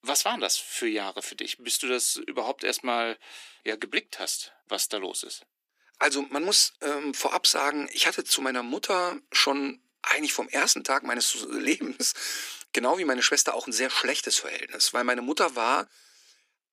Was waren das für Jahre für dich, bis du das überhaupt erstmal ja, geblickt hast, was da los ist? Also man muss ähm, vorab sagen, ich hatte zu meiner Mutter schon eigentlich vom ersten Tag meines Lebens, genau wie meine Schwester, auch ein sehr schlechtes Verhältnis, weil meine Mutter war.